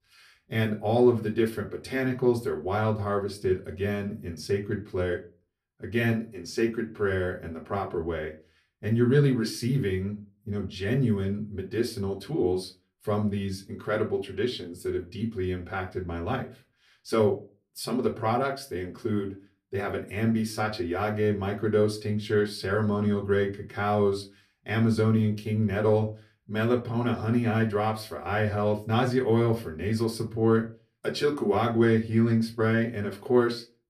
and all of the different botanicals they're wild harvested again in sacred prayer again in sacred prayer and the proper way and you're really receiving you know, genuine medicinal tools from these incredible traditions that have deeply impacted my life. So, some of the products they include they have an Ambi Sachayage microdose tincture, ceremonial grade cacaos, Amazonian king nettle, melipona honey eye drops for eye health, nausea oil for nasal support, a Chilkuagwe healing spray, and of course,